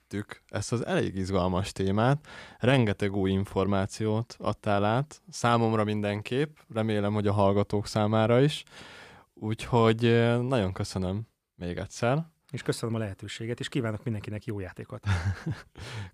ezt az elég izgalmas témát. Rengeteg új információt adtál át, számomra mindenképp, remélem, hogy a hallgatók számára is. Úgyhogy nagyon köszönöm még egyszer. És köszönöm a lehetőséget, és kívánok mindenkinek jó játékot.